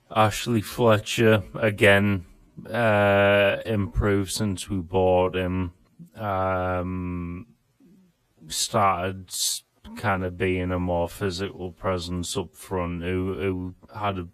ashley fletcher again uh, improved since we bought him um, started kind of being a more physical presence up front who had a,